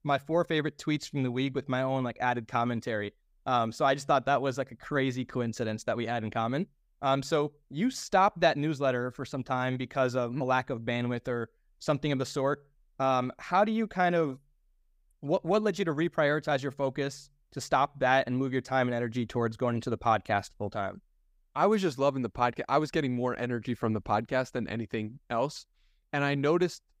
my four favorite tweets from the week with my own like added commentary. Um, so I just thought that was like a crazy coincidence that we had in common. Um, so you stopped that newsletter for some time because of a lack of bandwidth or something of the sort. Um, how do you kind of, what, what led you to reprioritize your focus to stop that and move your time and energy towards going into the podcast full time? I was just loving the podcast. I was getting more energy from the podcast than anything else. And I noticed